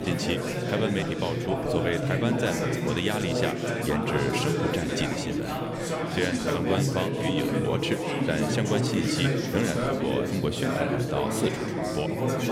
近期，台湾媒体爆出所谓台湾在美国的压力下研制生物战剂的新闻，虽然台湾官方予以了驳斥。但相关信息仍然透过中国宣传管道四处传播